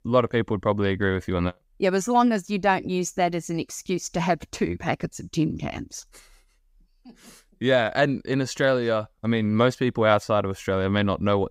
lot of people would probably agree with you on that. Yeah, but as long as you don't use that as an excuse to have two packets of Tim Tams. Yeah, and in Australia, I mean, most people outside of Australia may not know